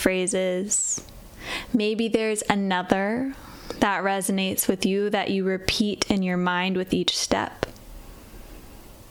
phrases. Maybe there's another that resonates with you that you repeat in your mind with each step.